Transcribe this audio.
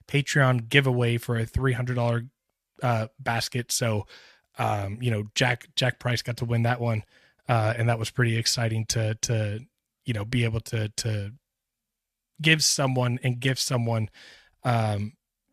patreon giveaway for a $300 uh basket so um you know jack jack price got to win that one uh and that was pretty exciting to to you know be able to to give someone and give someone um